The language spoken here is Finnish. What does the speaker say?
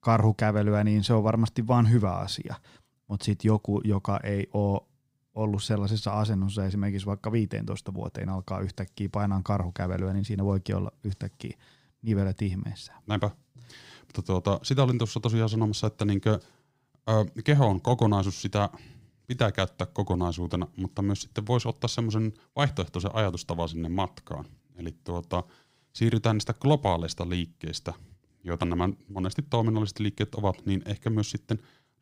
karhukävelyä, niin se on varmasti vain hyvä asia. Mutta sitten joku, joka ei ole ollut sellaisessa asennossa esimerkiksi vaikka 15 vuoteen alkaa yhtäkkiä painaa karhukävelyä, niin siinä voikin olla yhtäkkiä nivelet ihmeessä. Tuota, sitä olin tuossa tosiaan sanomassa, että keho on kokonaisuus, sitä pitää käyttää kokonaisuutena, mutta myös sitten voisi ottaa semmoisen vaihtoehtoisen ajatustavan sinne matkaan. Eli tuota, siirrytään niistä globaaleista liikkeistä joita nämä monesti toiminnalliset liikkeet ovat, niin ehkä myös sitten